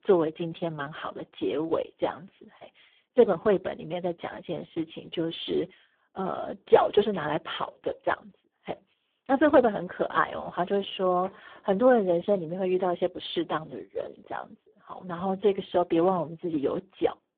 作为今天蛮好的结尾，这样子。嘿，这本绘本里面在讲一件事情，就是呃，脚就是拿来跑的，这样子。嘿。那这会不会很可爱哦、喔？他就是说，很多人人生里面会遇到一些不适当的人，这样子好。然后这个时候别忘了我们自己有脚